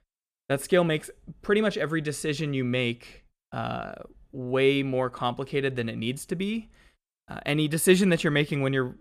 that scale makes pretty much every decision you make. Uh, way more complicated than it needs to be. Uh, any decision that you're making when you're,